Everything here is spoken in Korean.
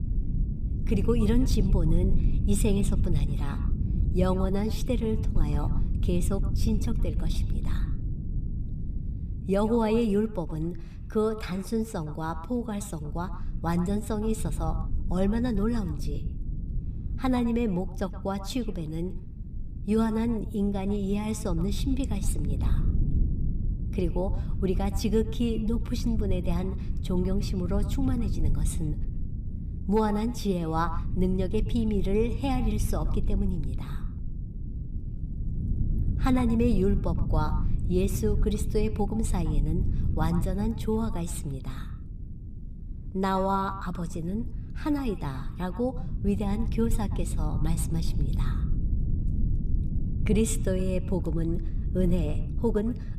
그리고 이런 진보는 이 생에서뿐 아니라 영원한 시대를 통하여 계속 진척될 것입니다. 여호와의 율법은 그 단순성과 포괄성과 완전성이 있어서 얼마나 놀라운지, 하나님의 목적과 취급에는 유한한 인간이 이해할 수 없는 신비가 있습니다. 그리고 우리가 지극히 높으신 분에 대한 존경심으로 충만해지는 것은 무한한 지혜와 능력의 비밀을 헤아릴 수 없기 때문입니다. 하나님의 율법과 예수 그리스도의 복음 사이에는 완전한 조화가 있습니다. 나와 아버지는 하나이다 라고 위대한 교사께서 말씀하십니다. 그리스도의 복음은 은혜 혹은